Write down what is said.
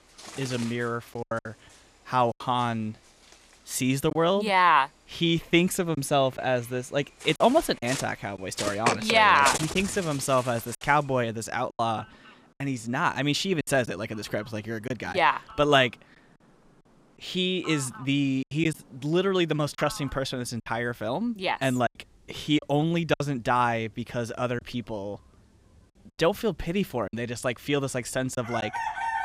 is a mirror for how Han sees the world. Yeah, he thinks of himself as this like it's almost an anti cowboy story. Honestly, yeah, like, he thinks of himself as this cowboy, this outlaw, and he's not. I mean, she even says it like in the script, like you're a good guy. Yeah, but like he is the he is literally the most trusting person in this entire film. Yeah, and like he only doesn't die because other people. Don't feel pity for him. They just like feel this like sense of like